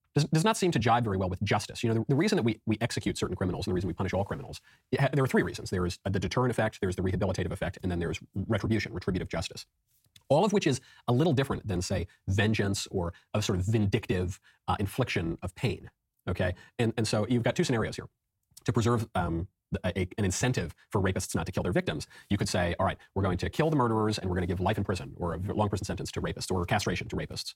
does, does not seem to jive very well with justice. You know, the, the reason that we, we execute certain criminals and the reason we punish all criminals, ha- there are three reasons. There is a, the deterrent effect, there is the rehabilitative effect, and then there is retribution, retributive justice. All of which is a little different than, say, vengeance or a sort of vindictive. Uh, infliction of pain. Okay, and and so you've got two scenarios here. To preserve um, the, a, a, an incentive for rapists not to kill their victims, you could say, all right, we're going to kill the murderers and we're going to give life in prison or a v- long prison sentence to rapists or castration to rapists.